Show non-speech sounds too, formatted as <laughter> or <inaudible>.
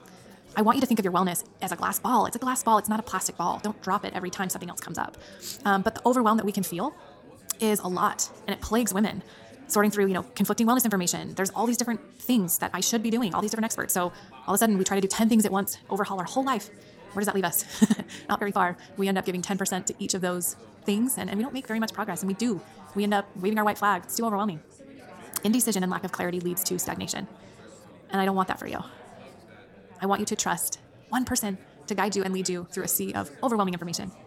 I want you to think of your wellness as a glass ball. It's a glass ball, it's not a plastic ball. Don't drop it every time something else comes up. Um, but the overwhelm that we can feel is a lot, and it plagues women sorting through, you know, conflicting wellness information. There's all these different things that I should be doing, all these different experts. So, all of a sudden we try to do 10 things at once overhaul our whole life where does that leave us <laughs> not very far we end up giving 10% to each of those things and, and we don't make very much progress and we do we end up waving our white flag it's too overwhelming indecision and lack of clarity leads to stagnation and i don't want that for you i want you to trust one person to guide you and lead you through a sea of overwhelming information.